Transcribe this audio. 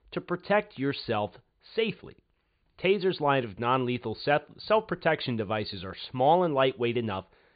to protect yourself safely. Taser's line of non lethal self protection devices are small and lightweight enough